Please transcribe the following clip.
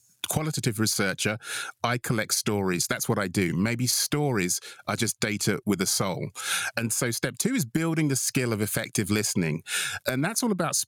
qualitative researcher I collect stories. That's what I do. Maybe stories are just data with a soul. And so, step two is building the skill of effective listening. And that's all about